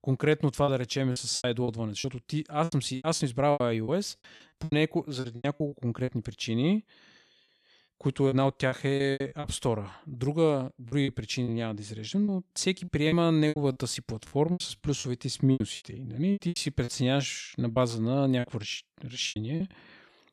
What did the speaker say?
Конкретно това да речем е с сайдлодване, защото ти, аз, съм си, избрал iOS по неко- заради няколко конкретни причини, които една от тях е App Store. други причини няма да изрежда, но всеки приема неговата си платформа с плюсовете и с минусите. Ти си преценяваш на база на някакво решение,